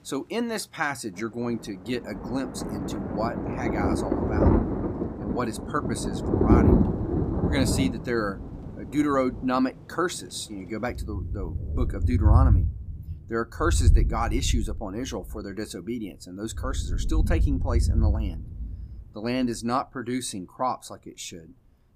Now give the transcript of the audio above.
So in this passage, you're going to get a glimpse into what Haggai is all about and what his purpose is for writing we're going to see that there are deuteronomic curses. you know, you go back to the, the book of deuteronomy. there are curses that god issues upon israel for their disobedience, and those curses are still taking place in the land. the land is not producing crops like it should.